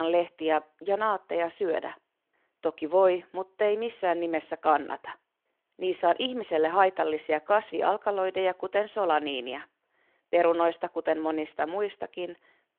lehtiä ja naatteja syödä. Toki voi, mutta ei missään nimessä kannata. Niissä on ihmiselle haitallisia kasvialkaloideja, kuten solaniinia. Perunoista, kuten monista muistakin,